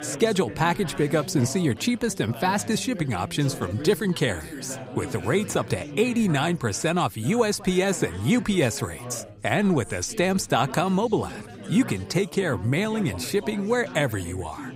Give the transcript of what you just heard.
Schedule package pickups and see your cheapest and fastest shipping options from different carriers. With rates up to 89% off USPS and UPS rates. And with the Stamps.com mobile app, you can take care of mailing and shipping wherever you are.